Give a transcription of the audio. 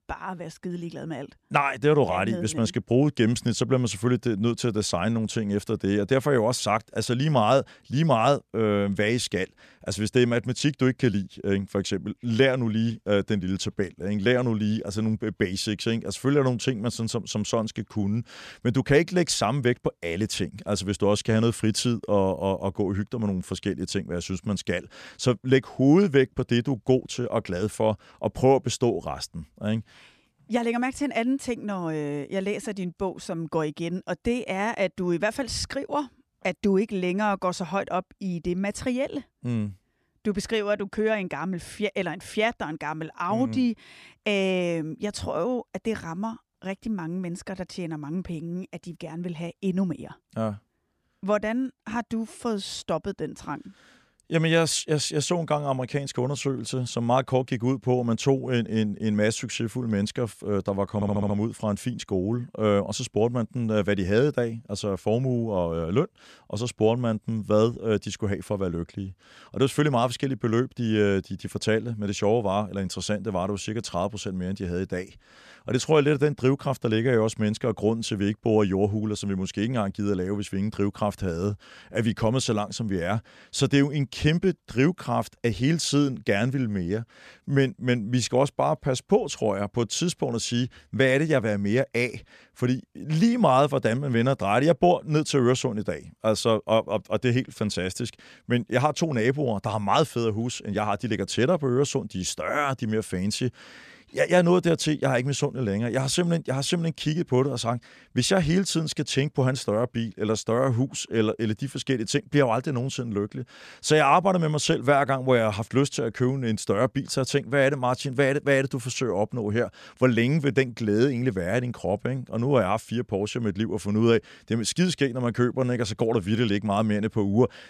bare være skide ligeglad med alt. Nej, det har du den ret i. Hvis man skal bruge et gennemsnit, så bliver man selvfølgelig nødt til at designe nogle ting efter det. Og derfor har jeg jo også sagt, altså lige meget, lige meget øh, hvad I skal. Altså, hvis det er matematik, du ikke kan lide, for eksempel. Lær nu lige den lille tabel. Lær nu lige altså, nogle basics. Altså, selvfølgelig er der nogle ting, man som sådan skal kunne. Men du kan ikke lægge samme vægt på alle ting. Altså, hvis du også kan have noget fritid og, og, og gå i og hygter med nogle forskellige ting, hvad jeg synes, man skal. Så læg hovedet væk på det, du er god til og glad for, og prøv at bestå resten. Jeg lægger mærke til en anden ting, når jeg læser din bog, som går igen. Og det er, at du i hvert fald skriver at du ikke længere går så højt op i det materielle. Mm. Du beskriver at du kører en gammel fj- eller en Fiat en gammel Audi. Mm. Øhm, jeg tror jo at det rammer rigtig mange mennesker der tjener mange penge at de gerne vil have endnu mere. Ja. Hvordan har du fået stoppet den trang? Jamen, jeg, jeg, jeg, så en gang en amerikansk undersøgelse, som meget kort gik ud på, at man tog en, en, en masse succesfulde mennesker, der var kommet ud fra en fin skole, og så spurgte man dem, hvad de havde i dag, altså formue og løn, og så spurgte man dem, hvad de skulle have for at være lykkelige. Og det var selvfølgelig meget forskellige beløb, de, de, de fortalte, men det sjove var, eller interessante var, at det var cirka 30% mere, end de havde i dag. Og det tror jeg lidt af den drivkraft, der ligger i os mennesker, og grunden til, at vi ikke bor i jordhuler, som vi måske ikke engang gider at lave, hvis vi ingen drivkraft havde, at vi er kommet så langt, som vi er. Så det er jo en kæmpe drivkraft af hele tiden gerne vil mere. Men, men, vi skal også bare passe på, tror jeg, på et tidspunkt at sige, hvad er det, jeg vil være mere af? Fordi lige meget, hvordan man vender og drejer. Det. Jeg bor ned til Øresund i dag, altså, og, og, og, det er helt fantastisk. Men jeg har to naboer, der har meget federe hus, end jeg har. De ligger tættere på Øresund, de er større, de er mere fancy. Jeg, ja, jeg er nået dertil, jeg har ikke min længere. Jeg har, jeg har, simpelthen, kigget på det og sagt, hvis jeg hele tiden skal tænke på at have en større bil, eller større hus, eller, eller, de forskellige ting, bliver jeg jo aldrig nogensinde lykkelig. Så jeg arbejder med mig selv hver gang, hvor jeg har haft lyst til at købe en større bil, så jeg tænkt, hvad er det, Martin? Hvad er det, hvad er det, du forsøger at opnå her? Hvor længe vil den glæde egentlig være i din krop? Og nu har jeg haft fire Porsche med et liv at finde ud af. Det er skide skidt, når man køber den, ikke? og så går der virkelig ikke meget mere på uger.